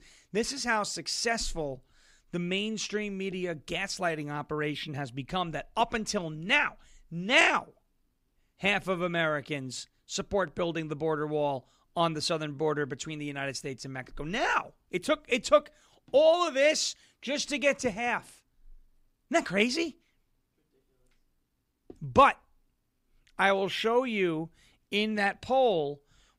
This is how successful. The mainstream media gaslighting operation has become that up until now, now half of Americans support building the border wall on the southern border between the United States and Mexico. Now it took it took all of this just to get to half. Not that crazy, but I will show you in that poll